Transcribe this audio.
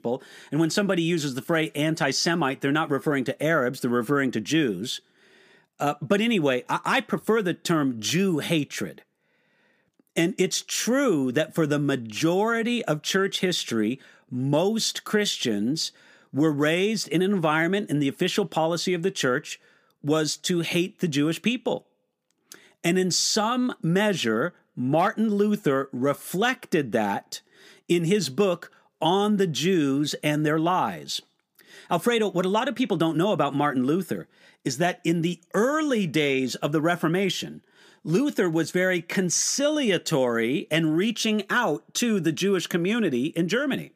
And when somebody uses the phrase anti Semite, they're not referring to Arabs, they're referring to Jews. Uh, But anyway, I I prefer the term Jew hatred. And it's true that for the majority of church history, most Christians were raised in an environment in the official policy of the church. Was to hate the Jewish people. And in some measure, Martin Luther reflected that in his book, On the Jews and Their Lies. Alfredo, what a lot of people don't know about Martin Luther is that in the early days of the Reformation, Luther was very conciliatory and reaching out to the Jewish community in Germany.